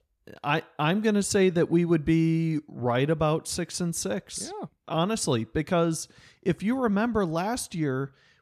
I I'm going to say that we would be right about 6 and 6. Yeah. Honestly, because if you remember last year